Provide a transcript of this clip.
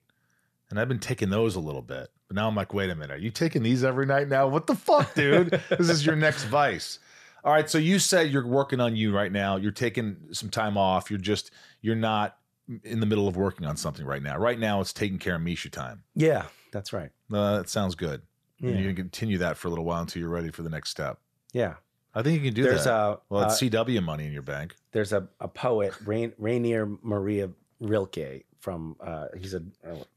And I've been taking those a little bit. But now I'm like, wait a minute. Are you taking these every night now? What the fuck, dude? this is your next vice. All right. So you said you're working on you right now. You're taking some time off. You're just, you're not in the middle of working on something right now. Right now, it's taking care of Misha time. Yeah, that's right. Uh, that sounds good. Yeah. You can continue that for a little while until you're ready for the next step. Yeah, I think you can do there's that. A, well, it's uh, CW money in your bank. There's a a poet, Rain, Rainier Maria Rilke, from uh, he's a